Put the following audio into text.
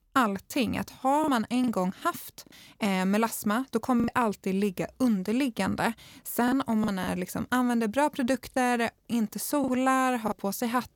allting. Att har man en gång haft eh, melasma, då kommer det alltid ligga underliggande. Sen om man är, liksom, använder bra produkter, inte solar, har på sig